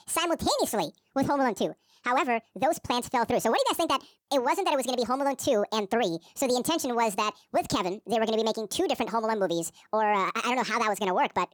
simultaneously with Home Alone 2. However, those plans fell through. So, what do you guys think? That it wasn't that it was going to be Home Alone 2 and 3. So, the intention was that with Kevin, they were going to be making two different Home Alone movies. Or, uh, I-, I don't know how that was going to work, but